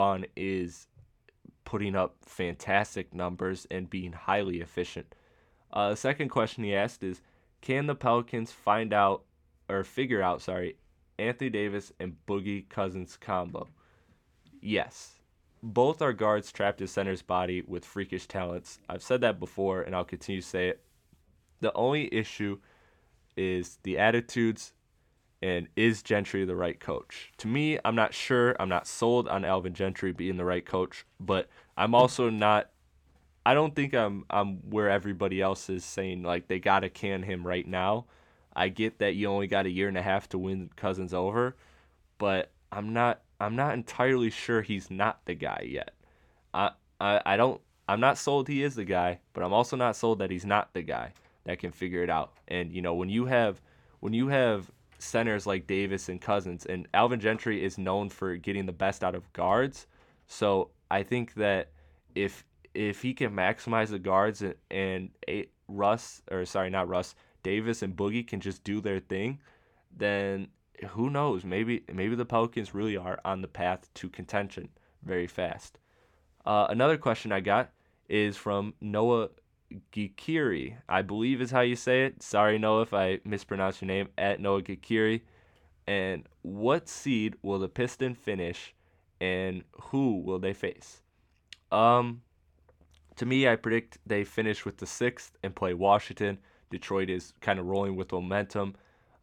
is putting up fantastic numbers and being highly efficient. Uh, the second question he asked is, can the Pelicans find out or figure out? Sorry. Anthony Davis and Boogie Cousins combo. Yes. Both are guards trapped in centers body with freakish talents. I've said that before and I'll continue to say it. The only issue is the attitudes and is Gentry the right coach? To me, I'm not sure. I'm not sold on Alvin Gentry being the right coach, but I'm also not I don't think I'm I'm where everybody else is saying like they got to can him right now. I get that you only got a year and a half to win Cousins over, but I'm not I'm not entirely sure he's not the guy yet. I, I I don't I'm not sold he is the guy, but I'm also not sold that he's not the guy that can figure it out. And you know when you have when you have centers like Davis and Cousins and Alvin Gentry is known for getting the best out of guards, so I think that if if he can maximize the guards and and Russ or sorry not Russ. Davis and Boogie can just do their thing, then who knows? Maybe, maybe the Pelicans really are on the path to contention very fast. Uh, another question I got is from Noah Gikiri. I believe is how you say it. Sorry, Noah, if I mispronounce your name. At Noah Gikiri. And what seed will the Piston finish and who will they face? Um, to me, I predict they finish with the 6th and play Washington. Detroit is kind of rolling with momentum.